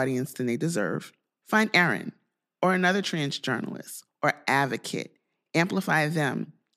than they deserve, find Aaron or another trans journalist or advocate. Amplify them,